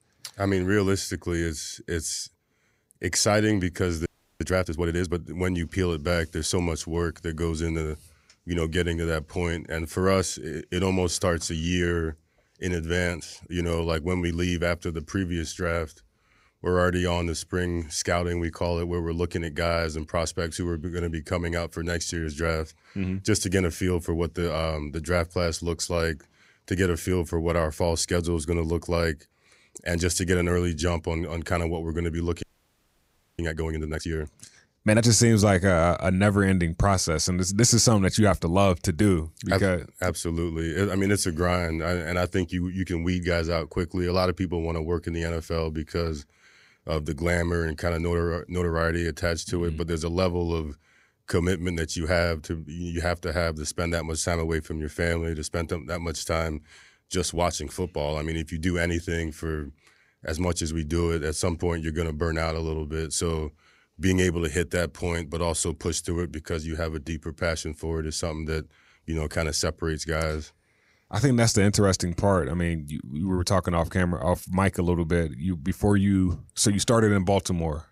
I mean, realistically, it's it's. Exciting because the draft is what it is, but when you peel it back, there's so much work that goes into, you know, getting to that point. And for us, it, it almost starts a year in advance. You know, like when we leave after the previous draft, we're already on the spring scouting. We call it where we're looking at guys and prospects who are going to be coming out for next year's draft, mm-hmm. just to get a feel for what the, um, the draft class looks like, to get a feel for what our fall schedule is going to look like and just to get an early jump on, on kind of what we're going to be looking at going into the next year man that just seems like a a never ending process and this this is something that you have to love to do because... Ab- absolutely i mean it's a grind I, and i think you you can weed guys out quickly a lot of people want to work in the nfl because of the glamour and kind of notor- notoriety attached to mm-hmm. it but there's a level of commitment that you have to you have to have to spend that much time away from your family to spend th- that much time just watching football. I mean, if you do anything for as much as we do it, at some point you're going to burn out a little bit. So, being able to hit that point, but also push through it because you have a deeper passion for it is something that, you know, kind of separates guys. I think that's the interesting part. I mean, you, you were talking off camera, off mic a little bit. You, before you, so you started in Baltimore